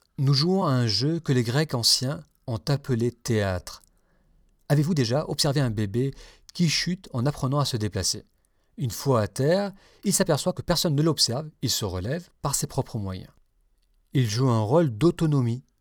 nous jouons à un jeu que les Grecs anciens ont appelé théâtre. Avez-vous déjà observé un bébé qui chute en apprenant à se déplacer Une fois à terre, il s'aperçoit que personne ne l'observe il se relève par ses propres moyens. Il joue un rôle d'autonomie.